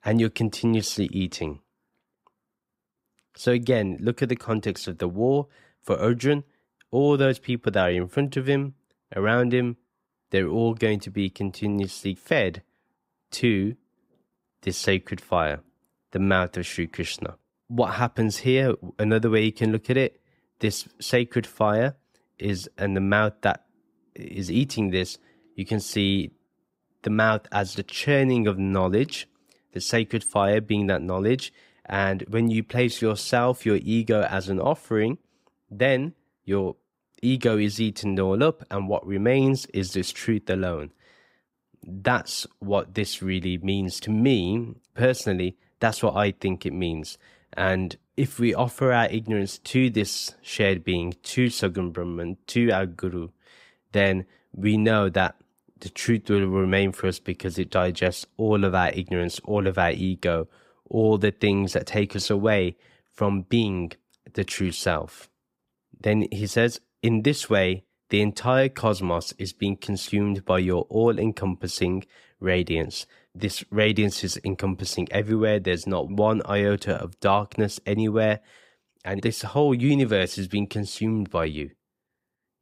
And you're continuously eating. So, again, look at the context of the war for urgen all those people that are in front of him, around him, they're all going to be continuously fed to this sacred fire, the mouth of Sri Krishna. What happens here, another way you can look at it, this sacred fire is, and the mouth that is eating this, you can see the mouth as the churning of knowledge, the sacred fire being that knowledge. And when you place yourself, your ego as an offering, then. Your ego is eaten all up, and what remains is this truth alone. That's what this really means to me personally. That's what I think it means. And if we offer our ignorance to this shared being, to Sagan Brahman, to our Guru, then we know that the truth will remain for us because it digests all of our ignorance, all of our ego, all the things that take us away from being the true self. Then he says, in this way, the entire cosmos is being consumed by your all-encompassing radiance. This radiance is encompassing everywhere. There's not one iota of darkness anywhere, and this whole universe is being consumed by you.